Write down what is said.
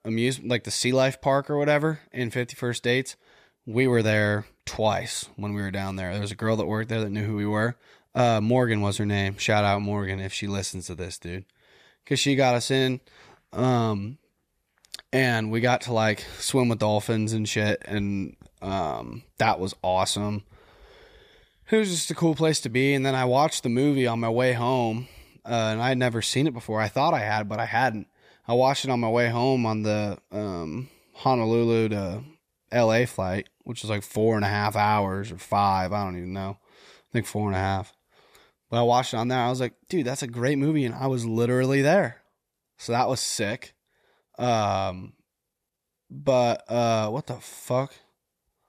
amusement like the sea life park or whatever in fifty first dates we were there twice when we were down there. There was a girl that worked there that knew who we were. Uh Morgan was her name. Shout out Morgan if she listens to this dude. Cause she got us in. Um and we got to like swim with dolphins and shit and um that was awesome. It was just a cool place to be and then I watched the movie on my way home uh, and I had never seen it before. I thought I had, but I hadn't. I watched it on my way home on the um, Honolulu to LA flight, which was like four and a half hours or five—I don't even know. I think four and a half. But I watched it on there. I was like, "Dude, that's a great movie!" And I was literally there, so that was sick. Um, but uh, what the fuck